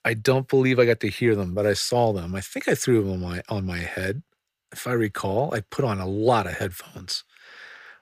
I don't believe I got to hear them, but I saw them. I think I threw them on my on my head. If I recall, I put on a lot of headphones